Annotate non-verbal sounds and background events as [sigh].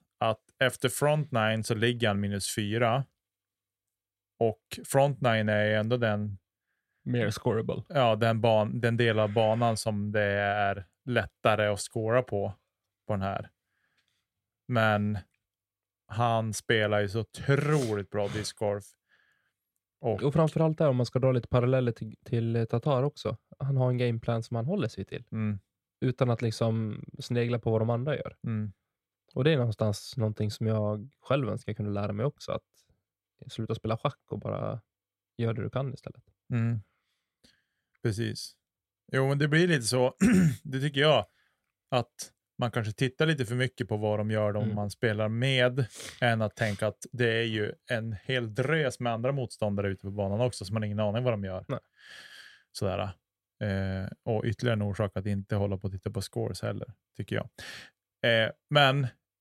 att efter front 9 så ligger han minus 4. Och front 9 är ändå den... Mer scorable. Ja, den, ban- den del av banan som det är lättare att scora på. På den här. Men han spelar ju så otroligt bra discgolf. Och... och framförallt, där, om man ska dra lite paralleller till, till Tatar också, han har en gameplan som han håller sig till. Mm. Utan att liksom snegla på vad de andra gör. Mm. Och det är någonstans någonting som jag själv önskar kunna lära mig också. Att sluta spela schack och bara göra det du kan istället. Mm. Precis. Jo, men det blir lite så, [clears throat] det tycker jag, att man kanske tittar lite för mycket på vad de gör, om mm. man spelar med, än att tänka att det är ju en hel drös med andra motståndare ute på banan också, som man har ingen aning om vad de gör. Nej. Sådär. Eh, och ytterligare en orsak att inte hålla på och titta på scores heller, tycker jag. Eh, men